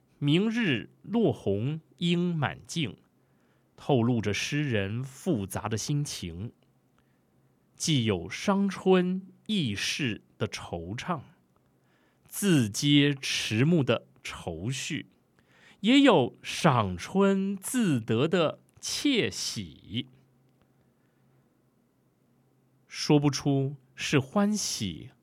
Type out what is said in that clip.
明日落红应满径”，透露着诗人复杂的心情，既有伤春意逝的惆怅，自皆迟暮的。愁绪，也有赏春自得的窃喜，说不出是欢喜